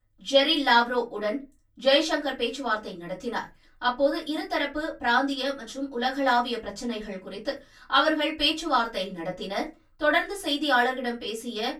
ஜெரி லாவ்ரோ உடன் ஜெய்சங்கர் பேச்சுவார்த்தை நடத்தினார் அப்போது இருதரப்பு பிராந்திய மற்றும் உலகளாவிய பிரச்சினைகள் குறித்து அவர்கள் பேச்சுவார்த்தை நடத்தினா் தொடர்ந்து செய்தியாளர்களிடம் பேசிய